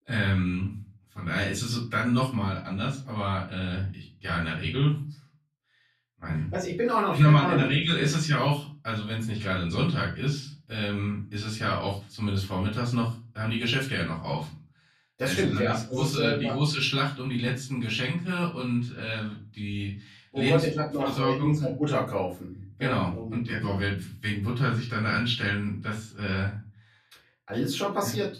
Ähm, von daher ist es dann nochmal anders, aber äh, ich, ja, in der Regel. Was also ich bin auch noch, ich ich bin noch, mal, auch noch In der durch. Regel ist es ja auch, also wenn es nicht gerade ein Sonntag ist, ähm, ist es ja auch zumindest vormittags noch, haben die Geschäfte ja noch auf. Das, das stimmt das ja. große, das ist, Die große Schlacht um die letzten Geschenke und äh, die oh Lebensmittelversorgung. Butter kaufen. Genau. Und, und ja, genau. Weil wegen Butter sich dann da anstellen. dass äh, alles schon passiert. Ja.